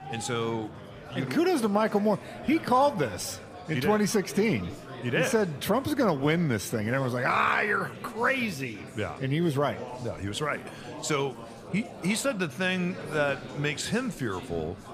And so, and kudos to Michael Moore, he called this in he 2016. Did. He, did. he said Trump is going to win this thing and everyone's like ah you're crazy yeah and he was right yeah he was right so he, he said the thing that makes him fearful